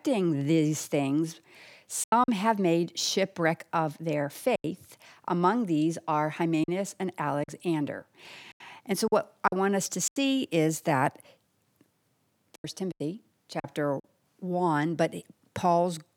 these things, some have made shipwreck of their faith. Among these are Hymenaeus and Alexander. And so, what I want us to see is that. First Timothy, chapter One, but Paul's